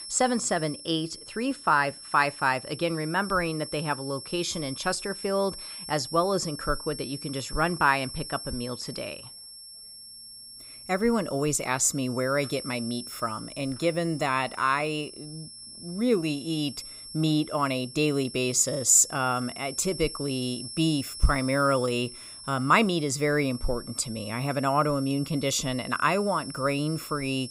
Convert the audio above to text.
636-778-3555. Again, remembering that they have a location in Chesterfield as well as in Kirkwood that you can just run by and pick up a meal today. Everyone always asks me where I get my meat from. And given that I really eat meat on a daily basis, um, typically beef primarily, uh, my meat is very important to me. I have an autoimmune condition and I want grain free,